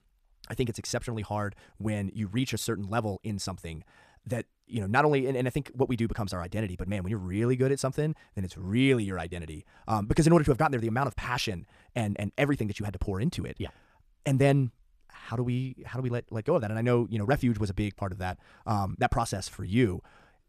i think it's exceptionally hard when you reach a certain level in something that you know not only and, and i think what we do becomes our identity but man when you're really good at something then it's really your identity um, because in order to have gotten there the amount of passion and and everything that you had to pour into it yeah and then how do we how do we let let go of that and i know you know refuge was a big part of that um that process for you